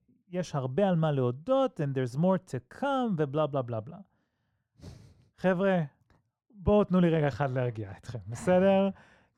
הרבה על מה להודות, and there's more to come, ובלה בלה בלה בלה. חבר'ה, בואו תנו לי רגע אחד להגיע אתכם, בסדר?